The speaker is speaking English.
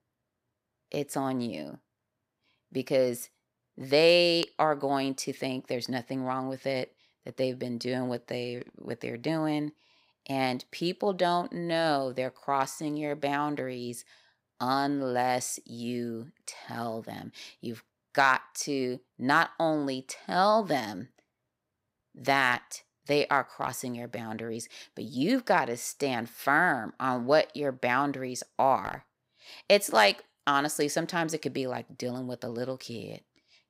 It's on you. Because they are going to think there's nothing wrong with it, that they've been doing what they, what they're doing. And people don't know they're crossing your boundaries unless you tell them. You've got to not only tell them that they are crossing your boundaries, but you've got to stand firm on what your boundaries are. It's like, honestly, sometimes it could be like dealing with a little kid